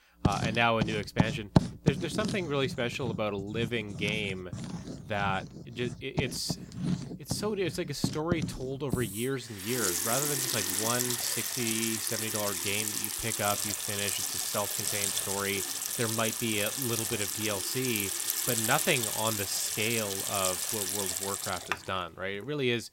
Uh, and now a new expansion. There's, there's something really special about a living game that it just, it's it's so it's like a story told over years and years rather than just like one 60 dollar game that you pick up you finish it's a self-contained story there might be a little bit of dlc but nothing on the scale of what world of warcraft has done right it really is uh,